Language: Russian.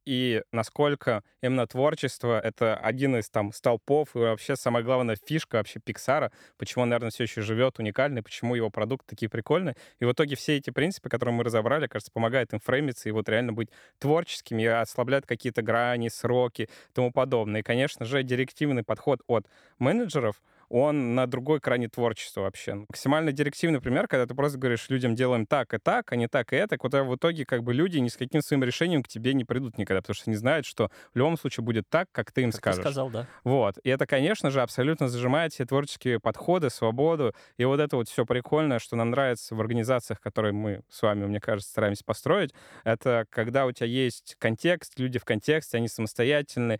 и насколько именно творчество — это один из там столпов, и вообще самая главная фишка вообще Пиксара, почему он, наверное, все еще живет уникально, почему его продукты такие прикольные. И в итоге все эти принципы, которые мы разобрали, кажется, помогают им фреймиться и вот реально быть творческими, и ослаблять какие-то грани, сроки и тому подобное. И, конечно же, директивный подход от менеджеров, он на другой экране творчества вообще. Максимально директивный пример, когда ты просто говоришь людям, делаем так и так, а не так и это, куда в итоге как бы люди ни с каким своим решением к тебе не придут никогда, потому что они знают, что в любом случае будет так, как ты им как скажешь. Я сказал, да. Вот. И это, конечно же, абсолютно зажимает все творческие подходы, свободу. И вот это вот все прикольное, что нам нравится в организациях, которые мы с вами, мне кажется, стараемся построить, это когда у тебя есть контекст, люди в контексте, они самостоятельны,